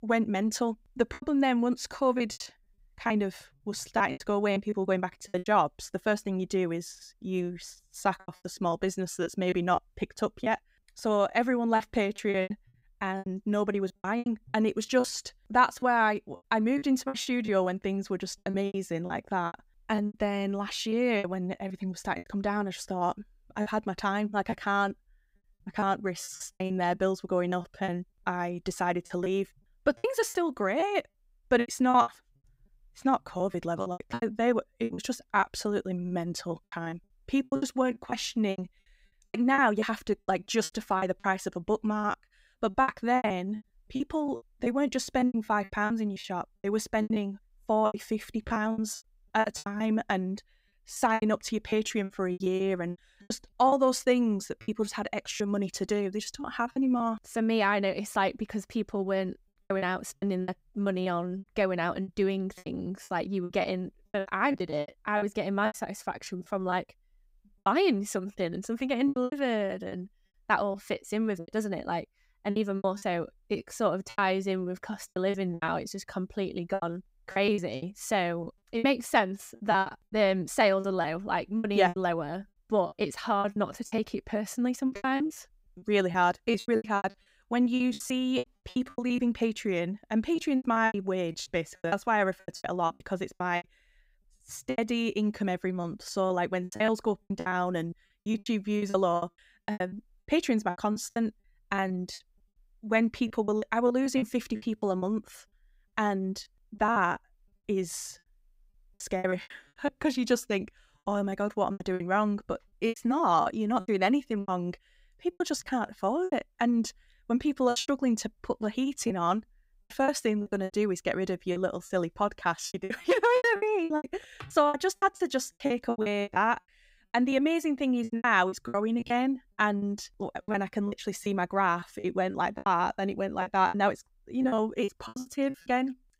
Went mental. The problem then, once COVID kind of was starting to go away and people were going back to their jobs, the first thing you do is you sack off the small business that's maybe not picked up yet. So everyone left Patreon, and nobody was buying. And it was just that's where I I moved into my studio when things were just amazing like that. And then last year, when everything was starting to come down, I just thought I've had my time. Like I can't I can't risk staying there. Bills were going up, and I decided to leave but things are still great but it's not it's not covid level like they were it was just absolutely mental time people just weren't questioning like now you have to like justify the price of a bookmark but back then people they weren't just spending five pounds in your shop they were spending 40 50 pounds at a time and signing up to your patreon for a year and just all those things that people just had extra money to do they just don't have anymore For me i know it's like because people weren't Going out, spending their money on going out and doing things like you were getting. So I did it. I was getting my satisfaction from like buying something and something getting delivered, and that all fits in with it, doesn't it? Like, and even more so, it sort of ties in with cost of living now. It's just completely gone crazy. So it makes sense that the sales are low. Like money yeah. is lower, but it's hard not to take it personally sometimes. Really hard. It's really hard when you see. People leaving Patreon and Patreon's my wage, basically. That's why I refer to it a lot because it's my steady income every month. So, like when sales go up and down and YouTube views are low, um, Patreon's my constant. And when people will, I were losing fifty people a month, and that is scary because you just think, "Oh my god, what am I doing wrong?" But it's not. You're not doing anything wrong. People just can't afford it and. When people are struggling to put the heating on, the first thing they're gonna do is get rid of your little silly podcast you do. You know what I mean? Like, so I just had to just take away that. And the amazing thing is now it's growing again. And when I can literally see my graph, it went like that, then it went like that, and now it's you know it's positive again.